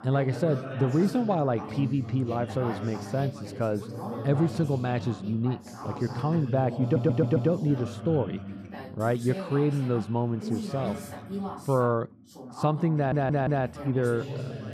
And, like, I said, the reason why I like PvP live service makes sense is because every single match is unique, like, you're coming back, you don't need a story, right? You're creating those moments yourself for something that's either